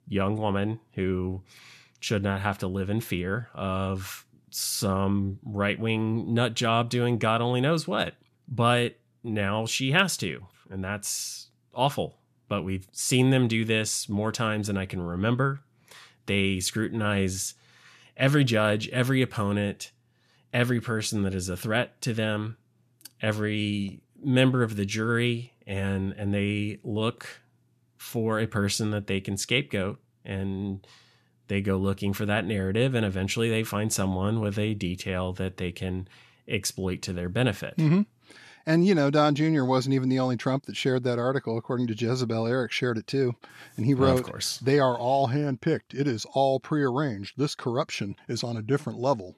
young woman who should not have to live in fear of some right wing nut job doing God only knows what. But now she has to, and that's awful. But we've seen them do this more times than I can remember. They scrutinize every judge, every opponent, every person that is a threat to them, every member of the jury and and they look for a person that they can scapegoat and they go looking for that narrative and eventually they find someone with a detail that they can exploit to their benefit. Mm-hmm. And you know Don Jr. wasn't even the only Trump that shared that article. According to Jezebel, Eric shared it too, and he wrote, well, of "They are all handpicked. It is all prearranged. This corruption is on a different level."